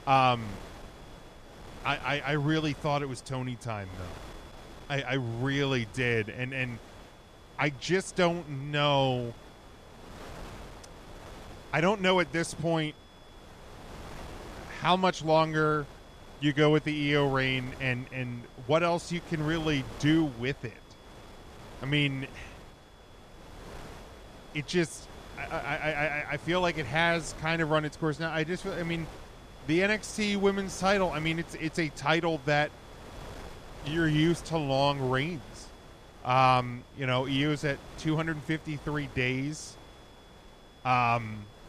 I I, I really thought it was Tony time, though. I I really did, and and I just don't know. I don't know at this point how much longer. You go with the EO reign and, and what else you can really do with it. I mean it just I I, I I feel like it has kind of run its course now. I just I mean, the NXT women's title, I mean it's it's a title that you're used to long reigns. Um, you know, EOs at two hundred and fifty three days. Um